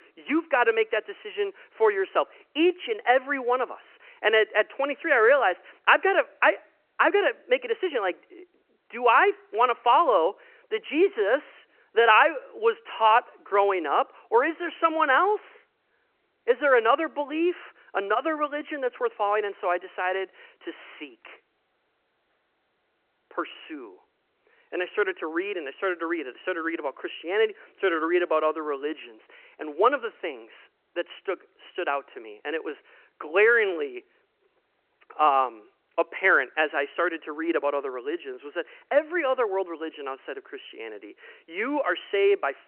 You've got to make that decision for yourself, each and every one of us. And at, at 23, I realized I've got, to, I, I've got to make a decision. Like, do I want to follow the Jesus that I was taught growing up? Or is there someone else? Is there another belief, another religion that's worth following? And so I decided to seek, pursue and i started to read and i started to read it i started to read about christianity started to read about other religions and one of the things that stuck, stood out to me and it was glaringly um, apparent as i started to read about other religions was that every other world religion outside of christianity you are saved by